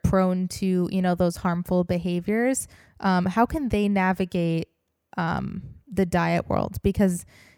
prone to you know those harmful behaviors um, how can they navigate um, the diet world because